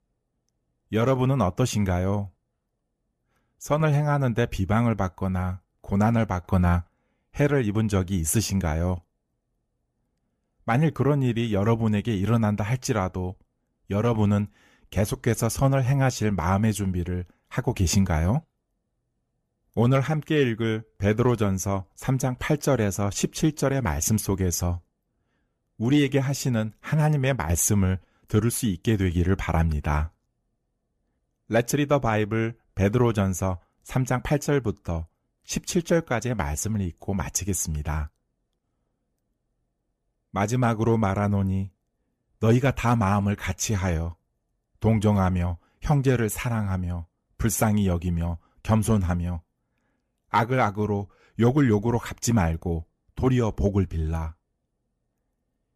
여러분은 어떠신가요? 선을 행하는데 비방을 받거나 고난을 받거나 해를 입은 적이 있으신가요? 만일 그런 일이 여러분에게 일어난다 할지라도 여러분은 계속해서 선을 행하실 마음의 준비를 하고 계신가요? 오늘 함께 읽을 베드로전서 3장 8절에서 17절의 말씀 속에서 우리에게 하시는 하나님의 말씀을 들을 수 있게 되기를 바랍니다. Let's read the Bible. 베드로전서 3장 8절부터 17절까지의 말씀을 읽고 마치겠습니다. 마지막으로 말하노니 너희가 다 마음을 같이 하여 동정하며 형제를 사랑하며 불쌍히 여기며 겸손하며 악을 악으로, 욕을 욕으로 갚지 말고 도리어 복을 빌라.